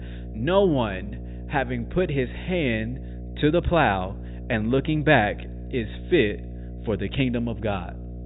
no one having put his hand to the plow and looking back is fit for the kingdom of god